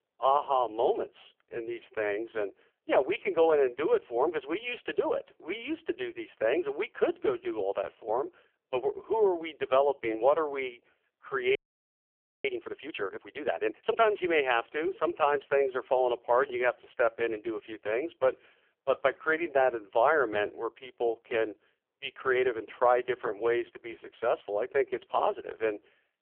aha moments in these things and yeah we can go in and do it for them because we used to do it we used to do these things and we could go do all that for them but who are we developing? What are we creating for the future if we do that? And sometimes you may have to. Sometimes things are falling apart, and you have to step in and do a few things. But, but by creating that environment where people can be creative and try different ways to be successful, I think it's positive. And